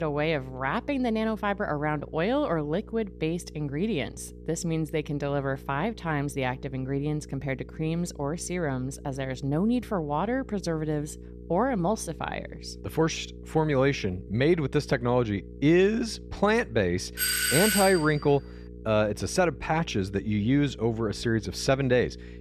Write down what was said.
a way of wrapping the nanofiber around oil or liquid based ingredients. This means they can deliver five times the active ingredients compared to creams or serums, as there is no need for water, preservatives, or emulsifiers. The first formulation made with this technology is plant-based anti-wrinkle. Uh, it's a set of patches that you use over a series of seven days.